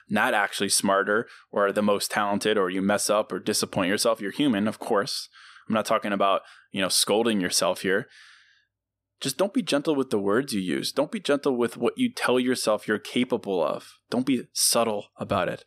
not actually smarter or the most talented or you mess up or disappoint yourself. You're human, of course. I'm not talking about, you know, scolding yourself here. Just don't be gentle with the words you use. Don't be gentle with what you tell yourself you're capable of. Don't be subtle about it.